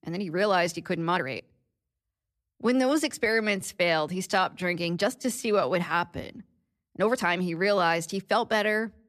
and then he realized he couldn't moderate. When those experiments failed, he stopped drinking just to see what would happen. And over time, he realized he felt better,